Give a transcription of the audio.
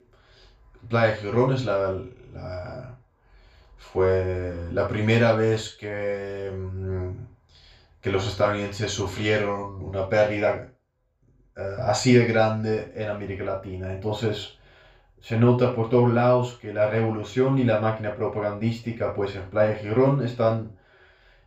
Playa Girón es la. la fue la primera vez que, que los estadounidenses sufrieron una pérdida eh, así de grande en América Latina entonces se nota por todos lados que la revolución y la máquina propagandística pues en Playa Girón están